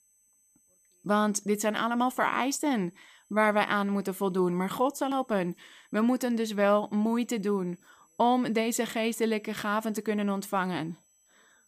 Want dit zijn allemaal vereisten waar wij aan moeten voldoen, maar God zal helpen. We moeten dus wel moeite doen om deze geestelijke gaven te kunnen ontvangen.